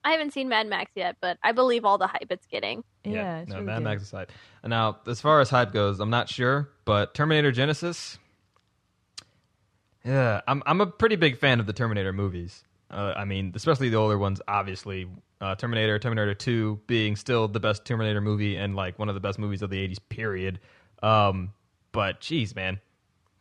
I haven't seen Mad Max yet, but I believe all the hype it's getting. Yeah. yeah it's no, really Mad good. Max aside hype. Now, as far as hype goes, I'm not sure, but Terminator Genesis. Yeah. I'm, I'm a pretty big fan of the Terminator movies. Uh, I mean, especially the older ones, obviously. Uh, Terminator, Terminator 2 being still the best Terminator movie and like one of the best movies of the 80s, period. Um, but geez, man,